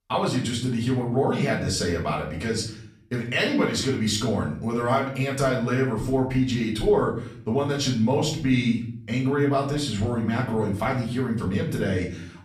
I was interested to hear what Rory had to say about it because if anybody's going to be scorned whether I'm anti-Liv or for PGA Tour the one that should most be angry about this is Rory McIlroy and finally hearing from him today